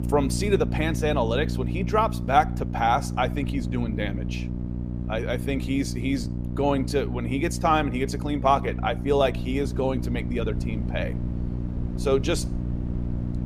from seat of the pants analytics, when he drops back to pass, I think he's doing damage. I, I think he's he's. Going to when he gets time and he gets a clean pocket, I feel like he is going to make the other team pay. So just